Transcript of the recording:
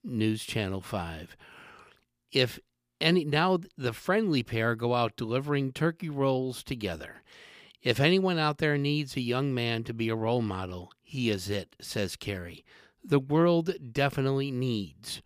news channel five if any now the friendly pair go out delivering turkey rolls together if anyone out there needs a young man to be a role model he is it says Carrie. the world definitely needs